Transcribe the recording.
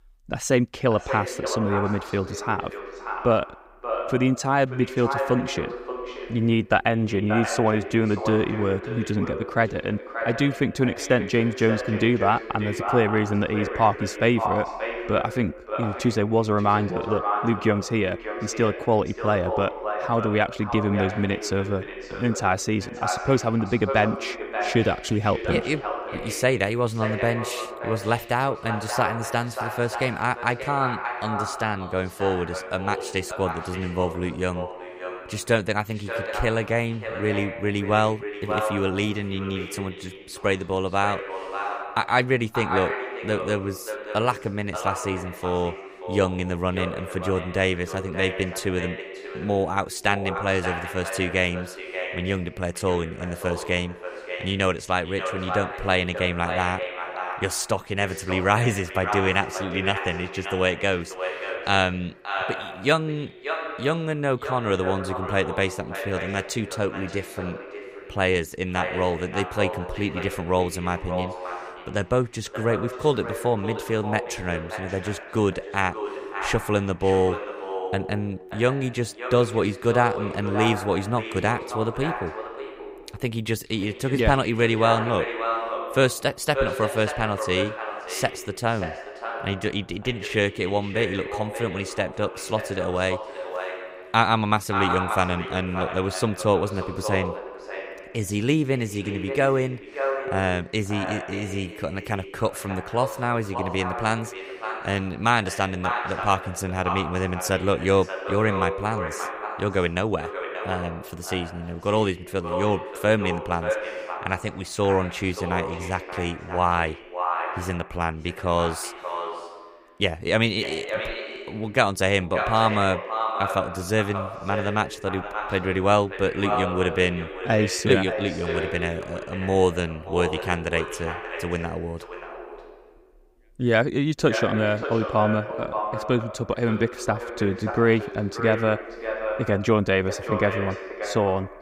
that same killer pass that some of the other midfielders have. But for the entire midfield to function, you need that engine, you need someone who's doing the dirty work and who doesn't get the credit. and i do think, to an extent, james jones can do that. and there's a clear reason that he's parky's favourite. but i think, you know, tuesday was a reminder that look, luke young's here. he's still a quality player. but how do we actually give him those minutes over an entire season? i suppose having the bigger bench should actually help him. Yeah, you, you say that he wasn't on the bench. he was left out and just sat in the stands for the first game. i, I can't understand going forward a, a match-day squad that doesn't involve luke young. Just don't think. I think he could kill a game really, really well if, if you were leading and you needed someone to just spray the ball about. I, I really think. Look, there, there was a lack of minutes last season for Young in the running and for Jordan Davis. I think they've been two of the more outstanding players over the first two games. I mean, Young didn't play at all in, in the first game, and you know what it's like, Rich, when you don't play in a game like that, your stock inevitably rises by doing absolutely nothing. It's just the way it goes. Um, but Young. Young and O'Connor are the ones who can play at the base that midfield, and they're two totally different players in that role. they play completely different roles, in my opinion. But they're both just great. We've called it before, midfield metronomes. You know, they're just good at shuffling the ball, and and Young, he just does what he's good at, and, and leaves what he's not good at to other people. I think he just he took his yeah. penalty really well. And look, first step, stepping up for a first penalty sets the tone, and he, do, he, he didn't shirk it one bit. He looked confident when he stepped up, slotted it away. I'm a massively young fan, and and look, there was some talk, wasn't there? People saying, "Is he leaving? Is he going to be going? Um, is he is he kind of kind of cut from the cloth now? Is he going to be in the plans?" And my understanding that, that Parkinson had a meeting with him and said, "Look, you're you're in my plans. You're going nowhere um, for the season. You know, we've got all these midfielders. You're firmly in the plans." And I think we saw on Tuesday night exactly why he's in the plan because, yeah, I mean, it, it, we'll get on to him, but Palmer i felt a deserving man of the match i thought he played really well but luke young would have been a luke, yeah. luke young would have been a, a more than worthy candidate to to win that award yeah you touched on there, Ollie palmer exposed we talk about him and bickerstaff to a degree um, together again john davis i think everyone saw on,